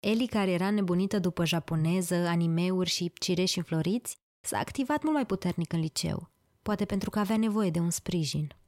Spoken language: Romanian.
Eli, care era nebunită după japoneză, animeuri și cireși înfloriți, s-a activat mult mai puternic în liceu. Poate pentru că avea nevoie de un sprijin.